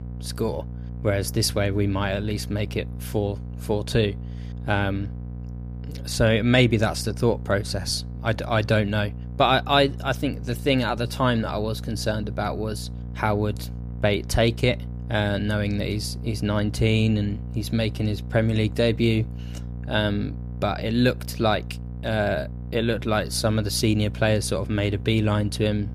score. Whereas this way, we might at least make it 4-2. Four, four um, so maybe that's the thought process. I, d- I don't know. But I, I, I think the thing at the time that I was concerned about was... How would Bate take it, uh, knowing that he's he's nineteen and he's making his Premier League debut? Um, but it looked like uh, it looked like some of the senior players sort of made a beeline to him